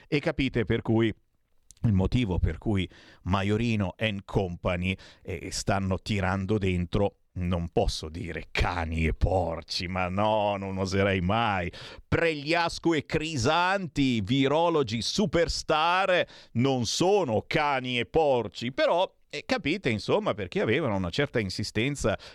E capite, per il motivo per cui Maiorino e Company stanno tirando dentro non posso dire cani e porci, ma no, non oserei mai. Pregliasco e Crisanti, virologi superstar, non sono cani e porci, però. E capite insomma perché avevano una certa insistenza